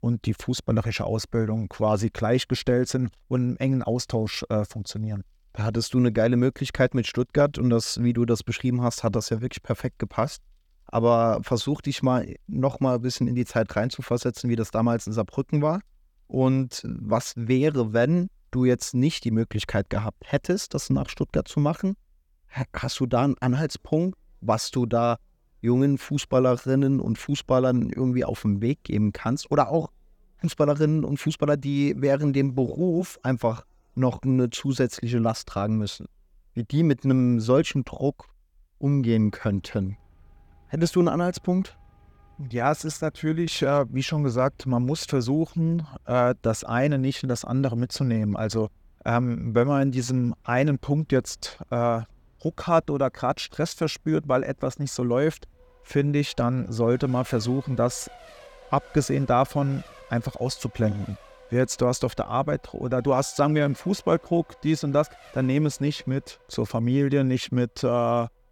und die fußballerische Ausbildung quasi gleichgestellt sind und im engen Austausch äh, funktionieren. Da hattest du eine geile Möglichkeit mit Stuttgart und das, wie du das beschrieben hast, hat das ja wirklich perfekt gepasst. Aber versuch dich mal noch mal ein bisschen in die Zeit reinzuversetzen, wie das damals in Saarbrücken war. Und was wäre, wenn du jetzt nicht die Möglichkeit gehabt hättest, das nach Stuttgart zu machen? Hast du da einen Anhaltspunkt, was du da? jungen Fußballerinnen und Fußballern irgendwie auf den Weg geben kannst. Oder auch Fußballerinnen und Fußballer, die während dem Beruf einfach noch eine zusätzliche Last tragen müssen. Wie die mit einem solchen Druck umgehen könnten. Hättest du einen Anhaltspunkt? Ja, es ist natürlich, äh, wie schon gesagt, man muss versuchen, äh, das eine nicht in das andere mitzunehmen. Also ähm, wenn man in diesem einen Punkt jetzt... Äh, Ruck hat oder gerade Stress verspürt, weil etwas nicht so läuft, finde ich, dann sollte man versuchen, das abgesehen davon einfach auszublenden. Mhm. Jetzt Du hast auf der Arbeit oder du hast, sagen wir, im Fußballkrug dies und das, dann nehme es nicht mit zur Familie, nicht mit